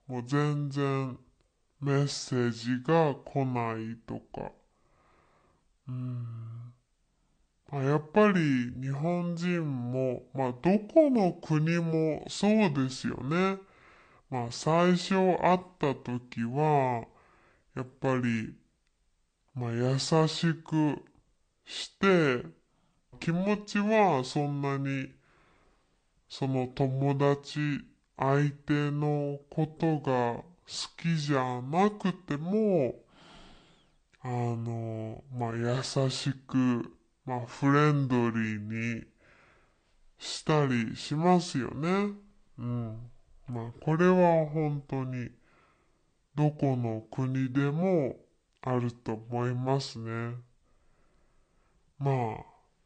全然メッセージが来ないとかうん、まあ、やっぱり日本人もまあどこの国もそうですよね、まあ、最初会った時はやっぱり、まあ、優しくして気持ちはそんなにその友達相手のことが好きじゃなくてもあの、まあ、優しく、まあ、フレンドリーにしたりしますよね。まあ友達ならやっ